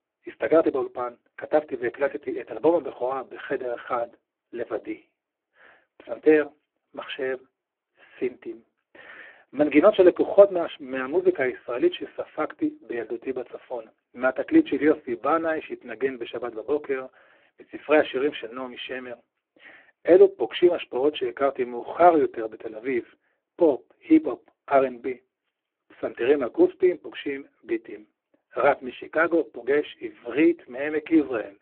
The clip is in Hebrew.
הסתגרתי באולפן, כתבתי והקלטתי את אלבום הבכורה בחדר אחד, לבדי. פסנתר, מחשב, סינטים. מנגינות של שלקוחות מה... מהמוזיקה הישראלית שספגתי בילדותי בצפון. מהתקליט של יוסי בנאי שהתנגן בשבת בבוקר. מספרי השירים של נעמי שמר. אלו פוגשים השפעות שהכרתי מאוחר יותר בתל אביב. פופ, היפ-הופ, R&B. פסנתרים אקוסטיים פוגשים ביטים. ראפ משיקגו פוגש עברית מעמק יזרעאל.